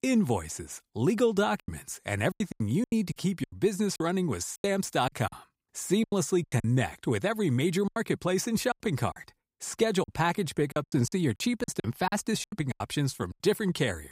invoices, legal documents, and everything you need to keep your business running with Stamps.com seamlessly connect with every major marketplace and shopping cart. Schedule package pickups and see your cheapest and fastest shipping options from different